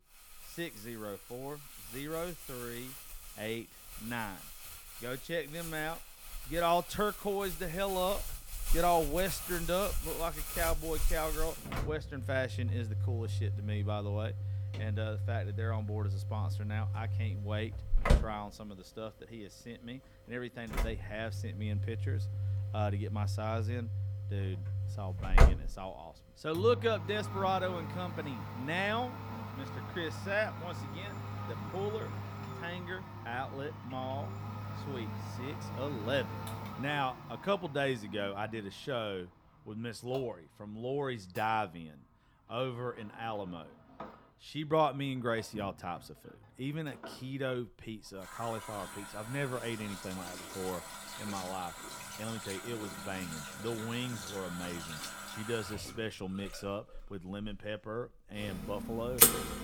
6040389. Go check them out. Get all turquoise the hell up. Get all westerned up. Look like a cowboy, cowgirl. Western fashion is the coolest shit to me, by the way. And uh, the fact that they're on board as a sponsor now, I can't wait to try on some of the stuff that he has sent me and everything that they have sent me in pictures uh, to get my size in. Dude, it's all banging. It's all awesome. So look up Desperado and Company now. Mr. Chris Sapp, once again, the Puller Tanger Outlet Mall Suite 611. Now, a couple days ago, I did a show with Miss Lori from Lori's Dive In over in Alamo. She brought me and Gracie all types of food, even a keto pizza, a cauliflower pizza. I've never ate anything like that before in my life. And let me tell you, it was banging. The wings were amazing. She does this special mix up with lemon pepper and buffalo.